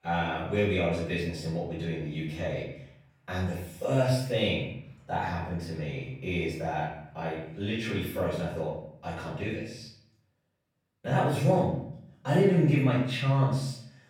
uh, where we are as a business and what we're doing in the uk and the first thing that happened to me is that i literally froze and i thought i can't do this now that was wrong i didn't even give my chance